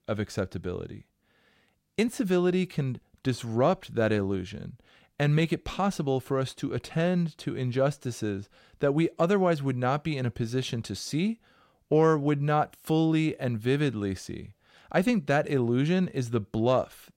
of acceptability. Incivility can disrupt that illusion and make it possible for us to attend to injustices that we otherwise would not be in a position to see or would not fully and vividly see. I think that illusion is the bluff